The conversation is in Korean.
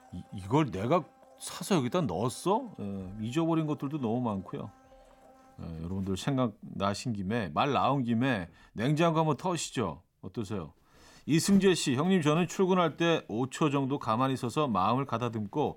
이걸 내가 사서 여기다 넣었어? 에. 잊어버린 것들도 너무 많고요. 예, 여러분들 생각나신 김에, 말 나온 김에, 냉장고 한번 터시죠. 어떠세요? 이승재 씨, 형님 저는 출근할 때 5초 정도 가만히 서서 마음을 가다듬고